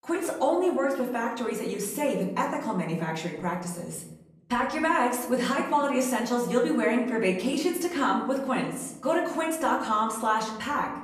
Quince only works with factories that use safe and ethical manufacturing practices. Pack your bags with high-quality essentials you'll be wearing for vacations to come with Quince. Go to quince.com/pack